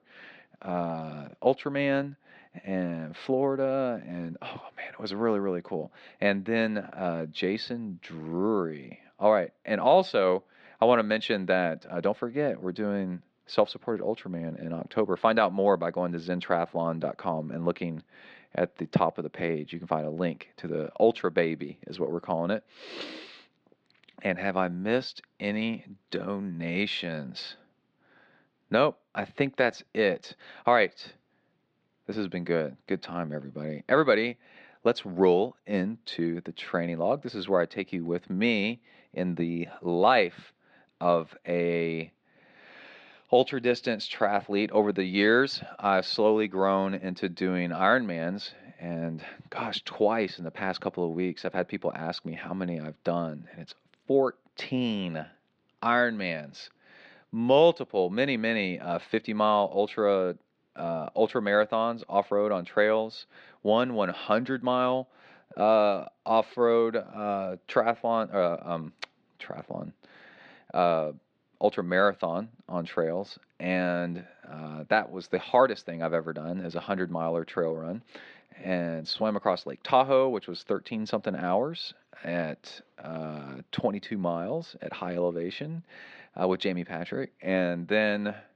uh, Ultraman and Florida and oh man it was really really cool and then uh Jason Drury all right and also I want to mention that uh, don't forget we're doing self-supported Ultraman in October find out more by going to zentrathlon.com and looking at the top of the page you can find a link to the Ultra Baby is what we're calling it and have I missed any donations nope i think that's it all right this has been good. Good time, everybody. Everybody, let's roll into the training log. This is where I take you with me in the life of a ultra distance triathlete. Over the years, I've slowly grown into doing Ironmans. And gosh, twice in the past couple of weeks, I've had people ask me how many I've done. And it's 14 Ironmans, multiple, many, many 50 uh, mile ultra. Uh, ultra marathons off-road on trails one 100-mile uh, off-road uh, triathlon, uh, um, triathlon uh, ultra marathon on trails and uh, that was the hardest thing i've ever done is a 100-miler trail run and swam across lake tahoe which was 13-something hours at uh, 22 miles at high elevation uh, with jamie patrick and then